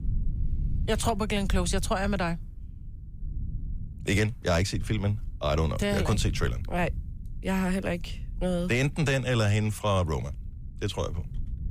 Jeg tror på Glenn Close. Jeg tror, jeg er med dig. Igen, jeg har ikke set filmen. I don't know. jeg har kun ikke. kun set traileren. Nej, jeg har heller ikke noget. Det er enten den eller hende fra Roma. Det tror jeg på.